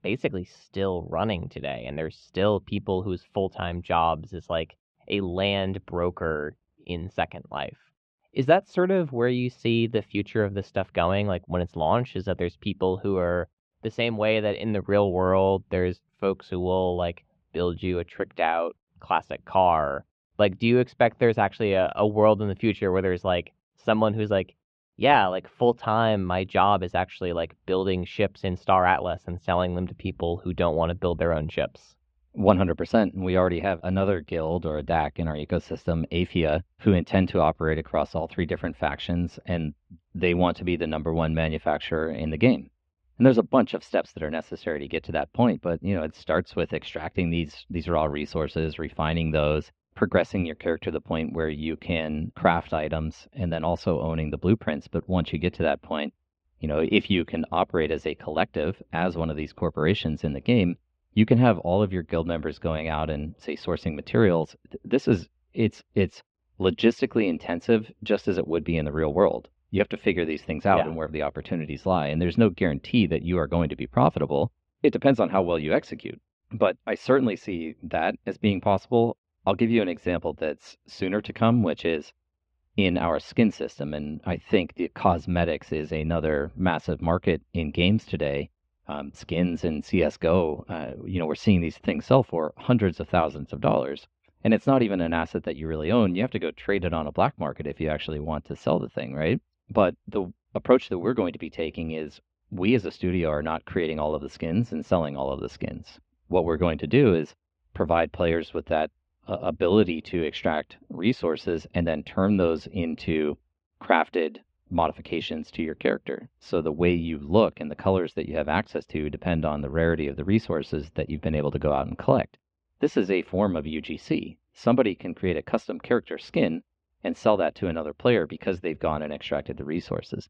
basically still running today. And there's still people whose full time jobs is like a land broker in Second Life. Is that sort of where you see the future of this stuff going? Like when it's launched, is that there's people who are the same way that in the real world, there's folks who will like build you a tricked out classic car? Like, do you expect there's actually a, a world in the future where there's like someone who's like, yeah, like full time, my job is actually like building ships in Star Atlas and selling them to people who don't want to build their own ships? One hundred percent, and we already have another guild or a DAC in our ecosystem, Aphia, who intend to operate across all three different factions, and they want to be the number one manufacturer in the game. And there's a bunch of steps that are necessary to get to that point, but you know, it starts with extracting these these raw resources, refining those, progressing your character to the point where you can craft items, and then also owning the blueprints. But once you get to that point, you know, if you can operate as a collective, as one of these corporations in the game you can have all of your guild members going out and say sourcing materials this is it's it's logistically intensive just as it would be in the real world you have to figure these things out yeah. and where the opportunities lie and there's no guarantee that you are going to be profitable it depends on how well you execute but i certainly see that as being possible i'll give you an example that's sooner to come which is in our skin system and i think the cosmetics is another massive market in games today um, skins in CS:GO, uh, you know, we're seeing these things sell for hundreds of thousands of dollars, and it's not even an asset that you really own. You have to go trade it on a black market if you actually want to sell the thing, right? But the approach that we're going to be taking is: we as a studio are not creating all of the skins and selling all of the skins. What we're going to do is provide players with that uh, ability to extract resources and then turn those into crafted modifications to your character so the way you look and the colors that you have access to depend on the rarity of the resources that you've been able to go out and collect this is a form of UGC somebody can create a custom character skin and sell that to another player because they've gone and extracted the resources